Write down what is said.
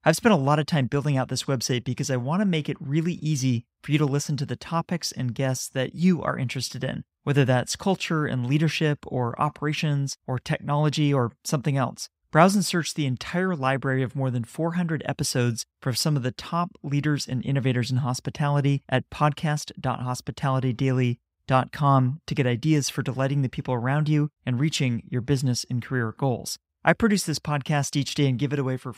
I've spent a lot of time building out this website because I want to make it really easy for you to listen to the topics and guests that you are interested in, whether that's culture and leadership, or operations, or technology, or something else. Browse and search the entire library of more than 400 episodes for some of the top leaders and innovators in hospitality at podcast.hospitalitydaily.com com To get ideas for delighting the people around you and reaching your business and career goals. I produce this podcast each day and give it away for